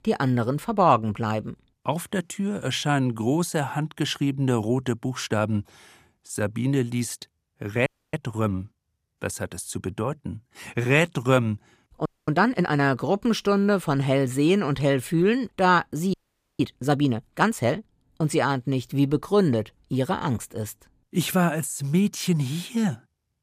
die anderen verborgen bleiben. Auf der Tür erscheinen große handgeschriebene rote Buchstaben. Sabine liest Red Röm. Was hat es zu bedeuten? Rätröm. Und dann in einer Gruppenstunde von hell sehen und hell fühlen, da sieht Sabine ganz hell und sie ahnt nicht, wie begründet ihre Angst ist. Ich war als Mädchen hier,